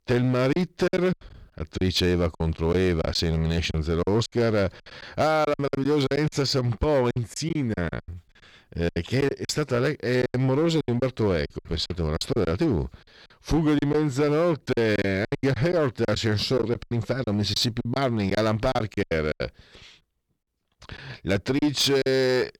eh, Ritter attrice Eva contro Eva, 6 Nomination Zero Oscar. Ah, la meravigliosa Enza Sampo Enzina. Eh, che è stata amorosa le- di Umberto Eco. Pensate a una storia della TV: Fuga di mezzanotte. Anger Hurt Ascensore per l'inferno. Mississippi Burning Alan Parker. L'attrice